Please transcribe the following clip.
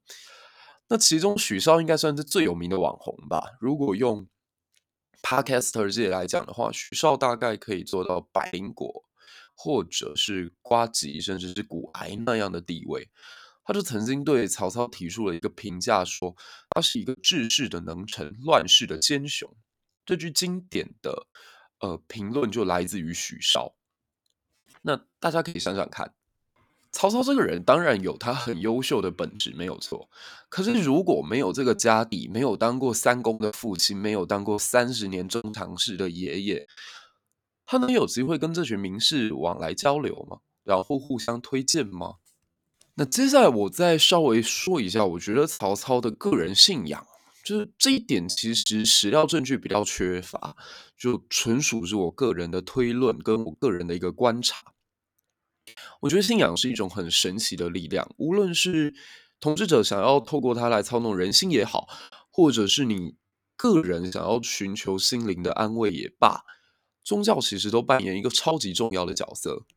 。那其中，许绍应该算是最有名的网红吧。如果用 Podcaster 界来讲的话，许绍大概可以做到百灵国，或者是瓜吉，甚至是古癌那样的地位。他就曾经对曹操提出了一个评价说，说他是一个治世的能臣，乱世的奸雄。这句经典的呃评论就来自于许绍，那大家可以想想看。曹操这个人当然有他很优秀的本质，没有错。可是如果没有这个家底，没有当过三公的父亲，没有当过三十年中常侍的爷爷，他能有机会跟这群名士往来交流吗？然后互相推荐吗？那接下来我再稍微说一下，我觉得曹操的个人信仰，就是这一点，其实史料证据比较缺乏，就纯属是我个人的推论，跟我个人的一个观察。我觉得信仰是一种很神奇的力量，无论是统治者想要透过它来操纵人心也好，或者是你个人想要寻求心灵的安慰也罢，宗教其实都扮演一个超级重要的角色